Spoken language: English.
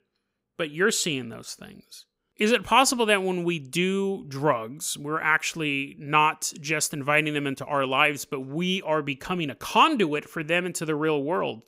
but you're seeing those things. Is it possible that when we do drugs, we're actually not just inviting them into our lives, but we are becoming a conduit for them into the real world